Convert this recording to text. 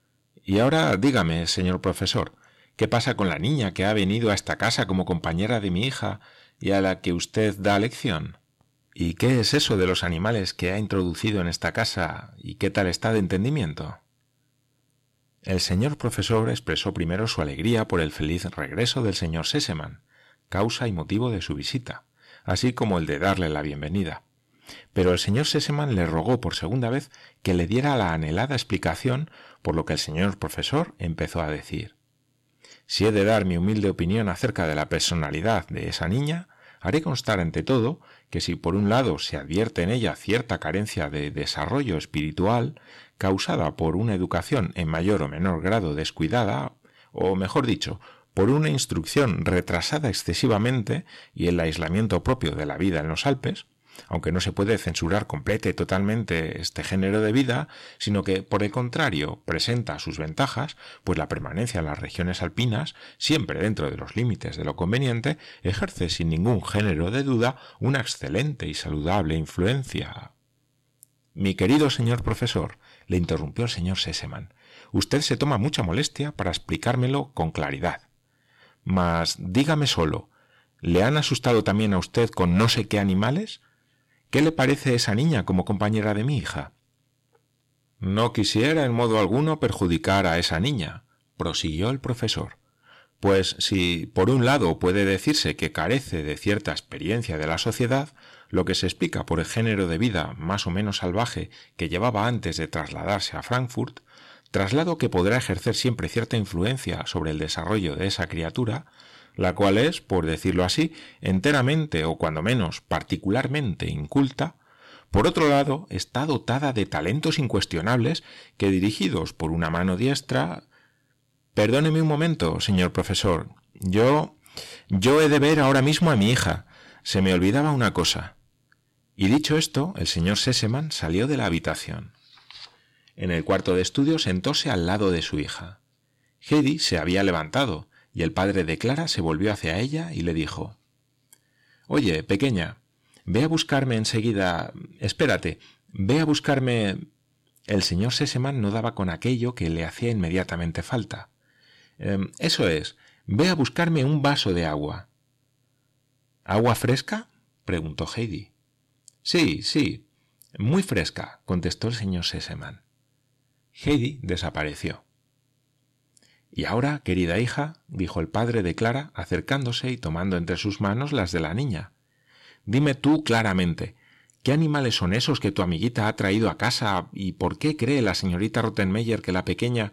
Y ahora dígame, señor profesor, ¿qué pasa con la niña que ha venido a esta casa como compañera de mi hija y a la que usted da lección? ¿Y qué es eso de los animales que ha introducido en esta casa y qué tal está de entendimiento? El señor profesor expresó primero su alegría por el feliz regreso del señor Sesemann. Causa y motivo de su visita, así como el de darle la bienvenida. Pero el señor Sesemann le rogó por segunda vez que le diera la anhelada explicación por lo que el señor profesor empezó a decir. Si he de dar mi humilde opinión acerca de la personalidad de esa niña, haré constar ante todo que, si por un lado se advierte en ella cierta carencia de desarrollo espiritual, causada por una educación en mayor o menor grado descuidada, o mejor dicho, por una instrucción retrasada excesivamente y el aislamiento propio de la vida en los Alpes, aunque no se puede censurar completa y totalmente este género de vida, sino que, por el contrario, presenta sus ventajas, pues la permanencia en las regiones alpinas, siempre dentro de los límites de lo conveniente, ejerce sin ningún género de duda una excelente y saludable influencia. -Mi querido señor profesor, le interrumpió el señor Seseman, usted se toma mucha molestia para explicármelo con claridad mas dígame solo ¿le han asustado también a usted con no sé qué animales? ¿Qué le parece a esa niña como compañera de mi hija? No quisiera en modo alguno perjudicar a esa niña prosiguió el profesor. Pues si por un lado puede decirse que carece de cierta experiencia de la sociedad, lo que se explica por el género de vida más o menos salvaje que llevaba antes de trasladarse a Frankfurt, traslado que podrá ejercer siempre cierta influencia sobre el desarrollo de esa criatura, la cual es, por decirlo así, enteramente o cuando menos particularmente inculta, por otro lado, está dotada de talentos incuestionables que dirigidos por una mano diestra. Perdóneme un momento, señor profesor. Yo. yo he de ver ahora mismo a mi hija. Se me olvidaba una cosa. Y dicho esto, el señor Seseman salió de la habitación. En el cuarto de estudio sentóse al lado de su hija. Heidi se había levantado, y el padre de Clara se volvió hacia ella y le dijo: Oye, pequeña, ve a buscarme enseguida. Espérate, ve a buscarme. El señor Sesemann no daba con aquello que le hacía inmediatamente falta. Eh, eso es, ve a buscarme un vaso de agua. -¿Agua fresca? -preguntó Heidi. -Sí, sí, muy fresca -contestó el señor Sesemann. Heidi desapareció. -Y ahora, querida hija, dijo el padre de Clara, acercándose y tomando entre sus manos las de la niña. -Dime tú claramente, ¿qué animales son esos que tu amiguita ha traído a casa y por qué cree la señorita Rottenmeier que la pequeña